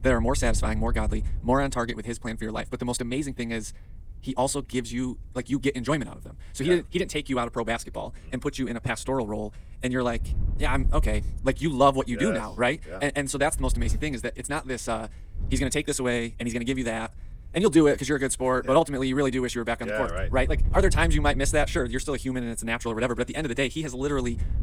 that are more satisfying more godly more on target with his plan for your life but the most amazing thing is he also gives you like you get enjoyment out of them so he yeah. didn't he didn't take you out of pro basketball mm-hmm. and put you in a pastoral role and you're like yeah i'm okay like you love what you yes. do now, right? Yeah. And and so that's the most amazing thing is that it's not this uh, he's going to take this away and he's going to give you that and you'll do it cuz you're a good sport, yeah. but ultimately you really do wish you were back on yeah, the court, right? right? Like yeah. are there times you might miss that? Sure, you're still a human and it's natural or whatever, but at the end of the day he has literally